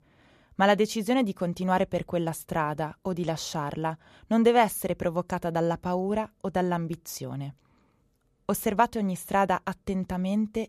Ma la decisione di continuare per quella strada o di lasciarla non deve essere provocata dalla paura o dall'ambizione. Osservate ogni strada attentamente